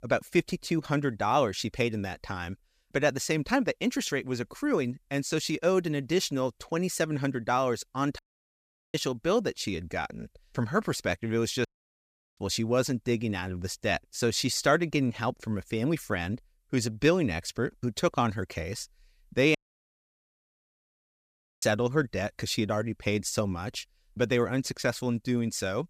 about $5,200 she paid in that time. But at the same time, the interest rate was accruing. And so she owed an additional $2,700 on top initial bill that she had gotten. From her perspective, it was just impossible. She wasn't digging out of this debt. So she started getting help from a family friend. Who's a billing expert who took on her case? They settle her debt because she had already paid so much, but they were unsuccessful in doing so.